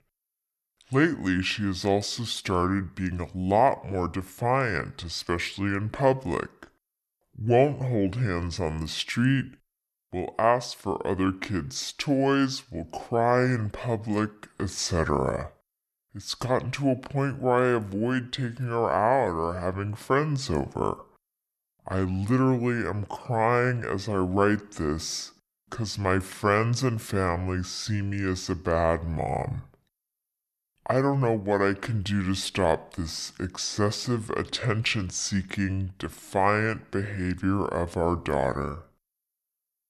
Lately, she has also started being a lot more defiant, especially in public. Won't hold hands on the street, will ask for other kids' toys, will cry in public, etc. It's gotten to a point where I avoid taking her out or having friends over. I literally am crying as I write this because my friends and family see me as a bad mom. I don't know what I can do to stop this excessive, attention seeking, defiant behavior of our daughter.